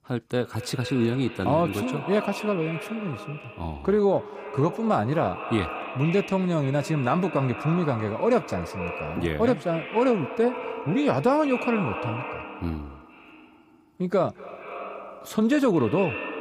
할때 같이 가실 의향이 있다는 어, 거죠. 중, 예, 같이 갈 의향이 충분히 있습니다. 어. 그리고 그것뿐만 아니라 예. 문 대통령이나 지금 남북관계, 북미관계가 어렵지 않습니까? 예. 어렵지, 어려울 렵어때 우리 야당은 역할을 못합니까? 음. 그러니까 선제적으로도